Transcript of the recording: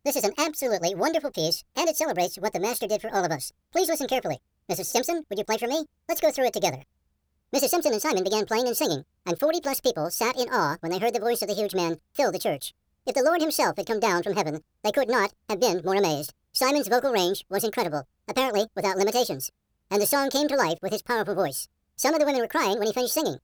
This is an absolutely wonderful piece, and it celebrates what the Master did for all of us. Please listen carefully. Mrs. Simpson, would you play for me? Let's go through it together. Mrs. Simpson and Simon began playing and singing, and 40 plus people sat in awe when they heard the voice of the huge man fill the church. If the Lord Himself had come down from heaven, they could not have been more amazed. Simon's vocal range was incredible, apparently without limitations, and the song came to life with his powerful voice. Some of the women were crying when he finished singing,